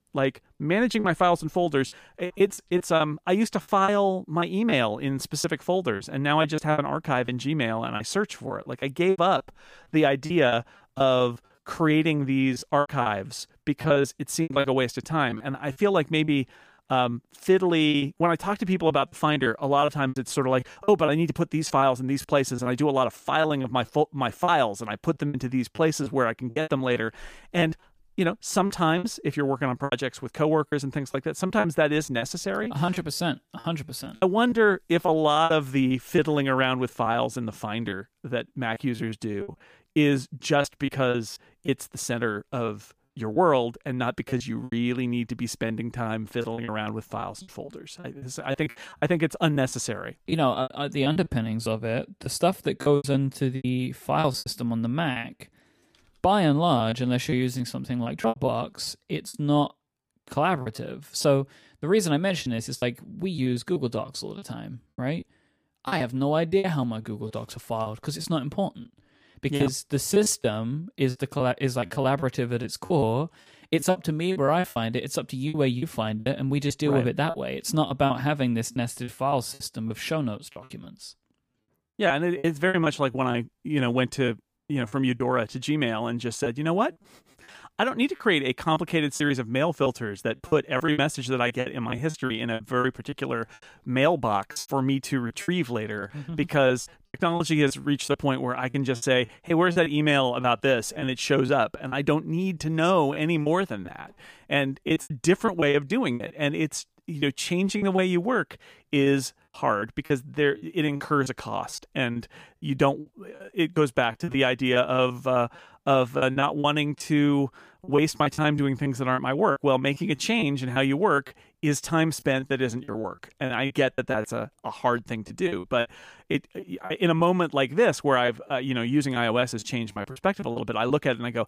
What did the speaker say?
like managing my files and folders it's it's um I used to file my email in specific folders and now I just have an archive in Gmail and I search for it like I gave up the idea of creating these archives because it seemed like a waste of time and i feel like maybe um, fiddly when i talk to people about the finder a lot of times it's sort of like oh but i need to put these files in these places and i do a lot of filing of my, fo- my files and i put them into these places where i can get them later and you know sometimes if you're working on projects with coworkers and things like that sometimes that is necessary 100% 100% i wonder if a lot of the fiddling around with files in the finder that mac users do is just because it's the center of your world, and not because you really need to be spending time fiddling around with files and folders. I, I think I think it's unnecessary. You know uh, the underpinnings of it, the stuff that goes into the file system on the Mac. By and large, unless you're using something like Dropbox, it's not collaborative. So the reason I mention this is like we use Google Docs all the time, right? I have no idea how my Google Docs are filed because it's not important because yeah. the system is the is like collaborative at its core it's up to me where i find it it's up to you where you find it and we just deal right. with it that way it's not about having this nested file system of show notes documents yeah and it's very much like when i you know went to you know from eudora to gmail and just said you know what i don't need to create a complicated series of mail filters that put every message that i get in my history in a very particular mailbox for me to retrieve later mm-hmm. because technology has reached the point where i can just say hey where's that email about this and it shows up and i don't need to know any more than that and it's a different way of doing it and it's you know changing the way you work is hard because there it incurs a cost and you don't it goes back to the idea of uh, of uh, not wanting to waste my time doing things that aren't my work. Well making a change in how you work is time spent that isn't your work and I get that that's a, a hard thing to do but it I, in a moment like this where I've uh, you know using iOS has changed my perspective a little bit I look at it and I go,